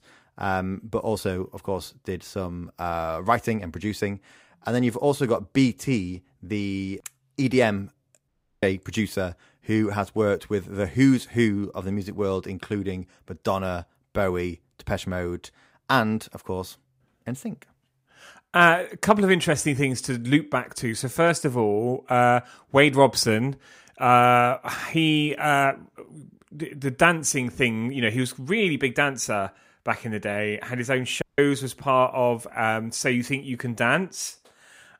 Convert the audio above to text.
Um, but also, of course, did some uh, writing and producing, and then you've also got BT, the EDM producer who has worked with the who's who of the music world, including Madonna, Bowie, Depeche Mode, and of course, and Sync. Uh, a couple of interesting things to loop back to. So first of all, uh, Wade Robson, uh, he uh, d- the dancing thing. You know, he was a really big dancer. Back in the day, had his own shows. Was part of um, so you think you can dance.